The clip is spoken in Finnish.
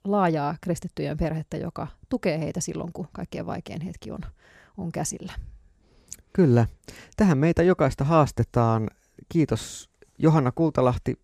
laajaa kristittyjen perhettä, joka tukee heitä silloin, kun kaikkien vaikein hetki on, on käsillä. Kyllä. Tähän meitä jokaista haastetaan. Kiitos Johanna Kultalahti